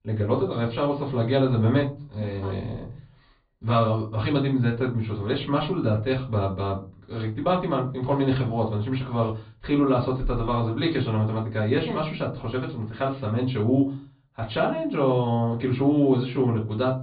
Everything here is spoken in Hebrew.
לגלות את זה אפשר בסוף להגיע לזה באמת. והכי מדהים זה את הגמישות אבל יש משהו לדעתך ב.. ב.. דיברת עם כל מיני חברות ואנשים שכבר התחילו לעשות את הדבר הזה בלי קשר למתמטיקה יש משהו שאת חושבת שאת צריכה לסמן שהוא הצ'לנג' או כאילו שהוא איז